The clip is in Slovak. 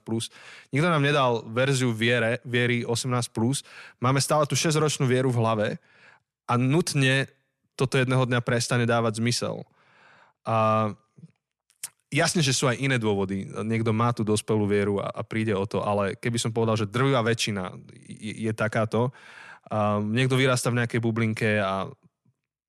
18+. Nikto nám nedal verziu viere, viery 18+. Máme stále tú 6-ročnú vieru v hlave a nutne toto jedného dňa prestane dávať zmysel. A... Jasne, že sú aj iné dôvody. Niekto má tú dospelú vieru a, a príde o to, ale keby som povedal, že drvivá väčšina je, je takáto. A niekto vyrastá v nejakej bublinke a